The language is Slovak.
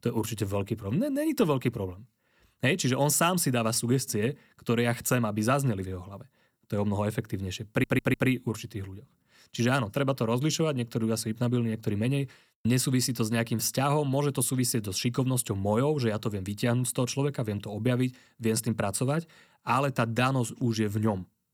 To je určite veľký problém. Není to veľký problém. Hej, čiže on sám si dáva sugestie, ktoré ja chcem, aby zazneli v jeho hlave. To je o mnoho efektívnejšie pri určitých ľuďoch. Čiže áno, treba to rozlišovať, niektorí ľudia ja sú hypnabilní, niektorí menej, nesúvisí to s nejakým vzťahom, môže to súvisieť so šikovnosťou mojou, že ja to viem vytiahnuť z toho človeka, viem to objaviť, viem s tým pracovať, ale tá danosť už je v ňom.